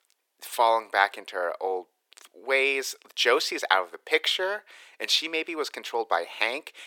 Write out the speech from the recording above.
falling back into her old ways Josie's out of the picture and she maybe was controlled by Hank